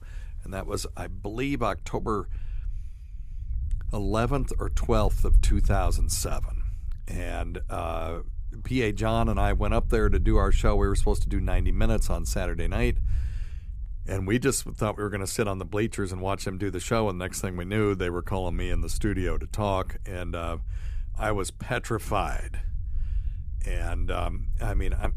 And that was, I believe, October 11th or 12th of 2007. And uh, PA John and I went up there to do our show. We were supposed to do 90 minutes on Saturday night. And we just thought we were going to sit on the bleachers and watch them do the show. And the next thing we knew, they were calling me in the studio to talk. And uh, I was petrified. And um, I mean,